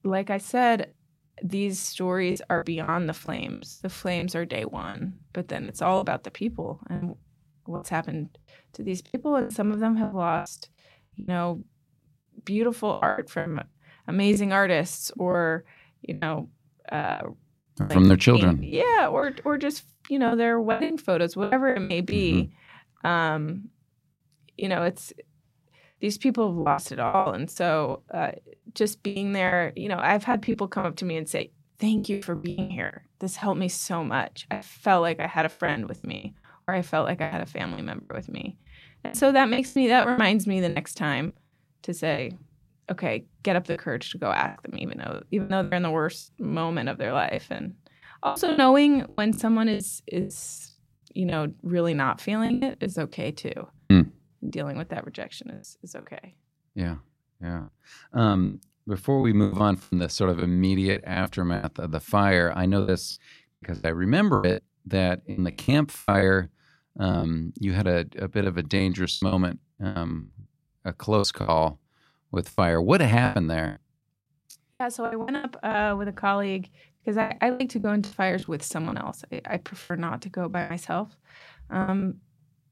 like i said these stories are beyond the flames the flames are day one but then it's all about the people and What's happened to these people? And some of them have lost, you know, beautiful art from amazing artists or, you know, uh, or from like, their children. Yeah. Or, or just, you know, their wedding photos, whatever it may be. Mm-hmm. Um, you know, it's these people have lost it all. And so uh, just being there, you know, I've had people come up to me and say, thank you for being here. This helped me so much. I felt like I had a friend with me. Or I felt like I had a family member with me, and so that makes me that reminds me the next time to say, okay, get up the courage to go ask them, even though even though they're in the worst moment of their life, and also knowing when someone is is you know really not feeling it is okay too. Hmm. Dealing with that rejection is is okay. Yeah, yeah. Um, before we move on from the sort of immediate aftermath of the fire, I know this because I remember it that in the campfire. Um, you had a, a bit of a dangerous moment, um, a close call with fire. what happened there? yeah, so i went up uh, with a colleague because I, I like to go into fires with someone else. i, I prefer not to go by myself um,